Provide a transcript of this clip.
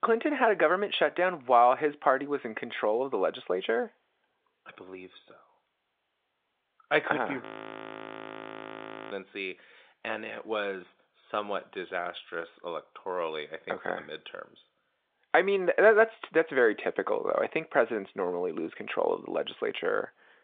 Clinton had a government shutdown while his party was in control of the legislature. I believe so. I could Uh be wrong. presidency, and it was somewhat disastrous electorally. I think in the midterms. I mean, that's that's very typical, though. I think presidents normally lose control of the legislature